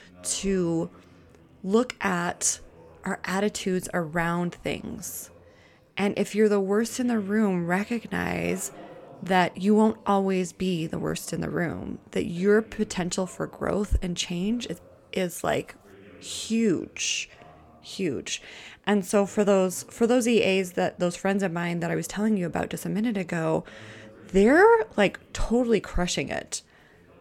to look at our attitudes around things. And if you're the worst in the room, recognize that you won't always be the worst in the room that your potential for growth and change is, is like huge huge and so for those for those eas that those friends of mine that i was telling you about just a minute ago they're like totally crushing it